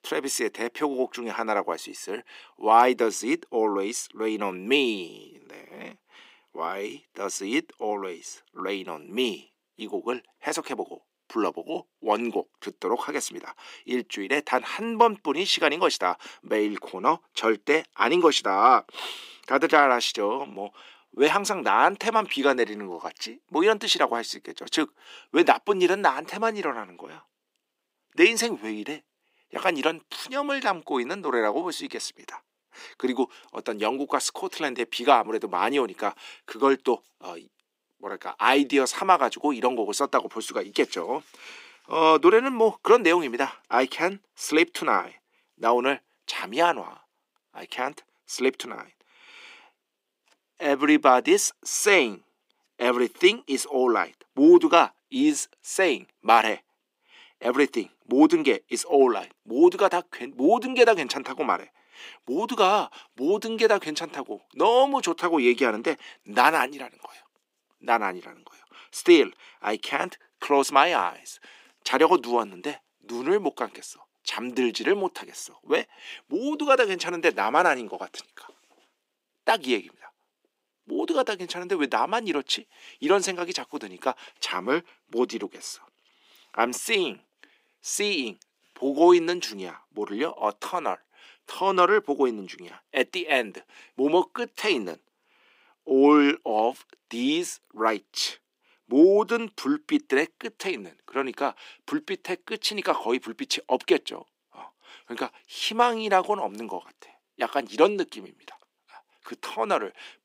트래비스의 대표곡 중에 하나라고 할수 있을 Why Does It Always Rain On Me 네 Why Does It Always Rain On Me 이 곡을 해석해보고 불러보고 원곡 듣도록 하겠습니다 일주일에 단한 번뿐인 시간인 것이다 매일 코너 절대 아닌 것이다 다들 잘 아시죠 뭐왜 항상 나한테만 비가 내리는 것 같지? 뭐 이런 뜻이라고 할수 있겠죠. 즉, 왜 나쁜 일은 나한테만 일어나는 거야? 내 인생 왜 이래? 약간 이런 푸념을 담고 있는 노래라고 볼수 있겠습니다. 그리고 어떤 영국과 스코틀랜드에 비가 아무래도 많이 오니까 그걸 또, 어, 뭐랄까, 아이디어 삼아가지고 이런 곡을 썼다고 볼 수가 있겠죠. 어, 노래는 뭐 그런 내용입니다. I can't sleep tonight. 나 오늘 잠이 안 와. I can't sleep tonight. Everybody's saying everything is all right. 모두가 is saying 말해. Everything 모든 게 is all right. 모두가 다 모든 게다 괜찮다고 말해. 모두가 모든 게다 괜찮다고 너무 좋다고 얘기하는데 난 아니라는 거예요. 난 아니라는 거예요. Still I can't close my eyes. 자려고 누웠는데 눈을 못 감겠어. 잠들지를 못하겠어. 왜? 모두가 다 괜찮은데 나만 아닌 것 같으니까. 딱이 얘기입니다. 모두가 다 괜찮은데 왜 나만 이렇지? 이런 생각이 자꾸 드니까 잠을 못 이루겠어. I'm seeing. Seeing. 보고 있는 중이야. 뭐를요? A tunnel. 터널을 보고 있는 중이야. At the end. 뭐뭐 끝에 있는. All of these rights. 모든 불빛들의 끝에 있는. 그러니까, 불빛의 끝이니까 거의 불빛이 없겠죠. 그러니까, 희망이라고는 없는 것 같아. 약간 이런 느낌입니다. 그 터널을